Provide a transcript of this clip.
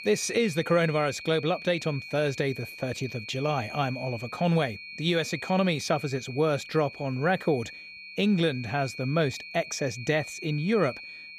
This is the Coronavirus Global Update on Thursday, the 30th of July. I'm Oliver Conway. The U.S. economy suffers its worst drop on record. England has the most excess deaths in Europe.